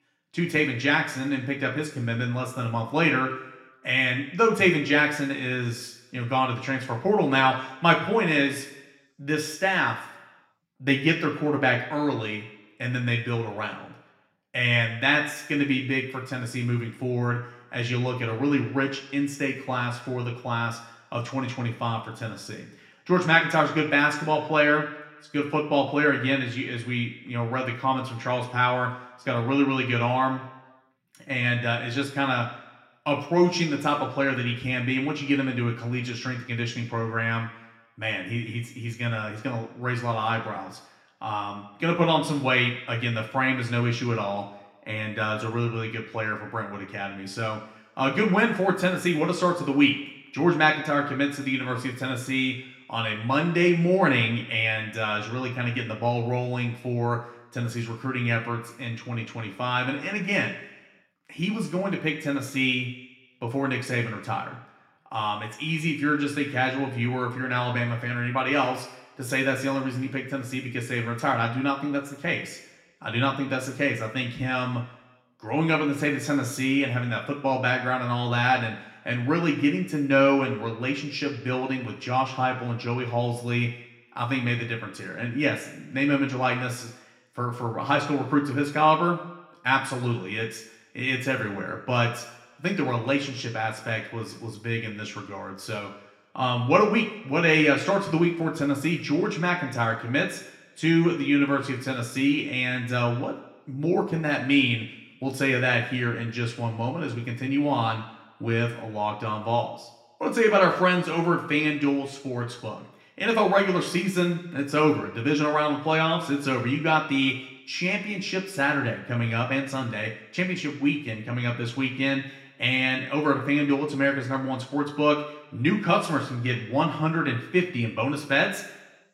to Taven Jackson and picked up his commitment less than a month later. And though Taven Jackson is, you know, gone to the transfer portal now, my point is, this staff—they get their quarterback early, and then they build around, and that's going to be big for Tennessee moving forward. As you look at a really rich in-state class for the class of 2025 for Tennessee, George McIntyre a good basketball player. It's a good football player. Again, as you as we you know read the comments from Charles Power, he's got a really really good arm, and it's uh, just kind of. Approaching the type of player that he can be, and once you get him into a collegiate strength and conditioning program, man, he, he's he's gonna he's gonna raise a lot of eyebrows. Um, gonna put on some weight again. The frame is no issue at all, and uh, is a really really good player for Brentwood Academy. So, a uh, good win for Tennessee. What a start to the week! George McIntyre commits to the University of Tennessee on a Monday morning, and uh, is really kind of getting the ball rolling for Tennessee's recruiting efforts in 2025. And and again. He was going to pick Tennessee before Nick Saban retired. Um, it's easy if you're just a casual viewer, if you're an Alabama fan or anybody else, to say that's the only reason he picked Tennessee because Saban retired. I do not think that's the case. I do not think that's the case. I think him growing up in the state of Tennessee and having that football background and all that and and really getting to know and relationship building with Josh Heipel and Joey Halsley, I think made the difference here. And yes, name image likeness for for high school recruits of his caliber, absolutely. It's it's everywhere, but I think the relationship aspect was was big in this regard. So um, what a week, what a uh, start to the week for Tennessee. George McIntyre commits to the University of Tennessee, and uh, what more can that mean? We'll tell you that here in just one moment as we continue on with locked on vols. want to say about our friends over at fan FanDuel Sportsbook. NFL regular season, it's over. Divisional round of the playoffs, it's over. You got the Championship Saturday coming up and Sunday, championship weekend coming up this weekend, and over at a fan duel, it's America's number one sports book. New customers can get 150 in bonus bets